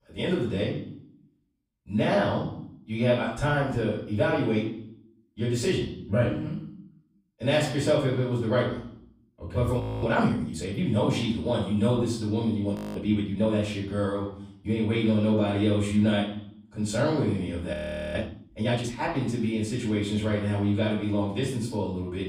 at the end of the day now you have time to evaluate your decision right mm-hmm. and ask yourself if it was the right one okay but from what i'm hearing you say if you know she's the one you know this is the woman you want to be with you know that's your girl you ain't waiting on nobody else. You're not concerned with any of that. And y'all just happen to be in situations right now where you got to be long distance for a little bit.